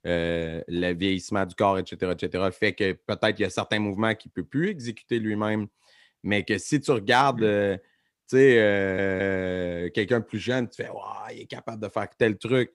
le vieillissement du corps, etc., etc. fait que peut-être il y a certains mouvements qu'il ne peut plus exécuter lui-même. Mais que si tu regardes. Mmh. Euh, tu sais, euh, quelqu'un de plus jeune, tu fais, ouais, il est capable de faire tel truc.